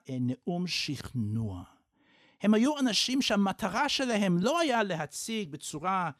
נאום שכנוע. הם היו אנשים שהמטרה שלהם לא היה להציג בצורה